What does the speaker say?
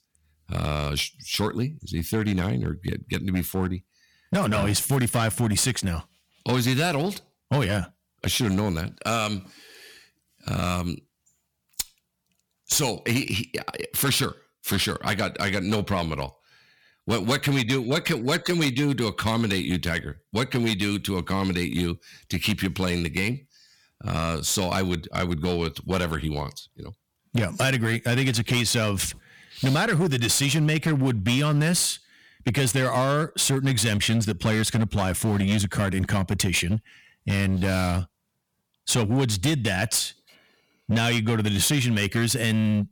shortly. Is he 39 or get, getting to be 40? No, no, uh, he's 45, 46 now. Oh, is he that old? Oh yeah, I should have known that. Um, um so he, he for sure. For sure, I got I got no problem at all. What what can we do? What can what can we do to accommodate you, Tiger? What can we do to accommodate you to keep you playing the game? Uh, so I would I would go with whatever he wants. You know. Yeah, I'd agree. I think it's a case of no matter who the decision maker would be on this, because there are certain exemptions that players can apply for to use a card in competition, and uh, so Woods did that. Now you go to the decision makers and